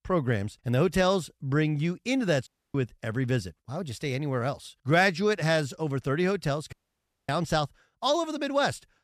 programs. And the hotels bring you into that story with every visit. Why would you stay anywhere else? Graduate has over 30 hotels, coast down south, all over the Midwest.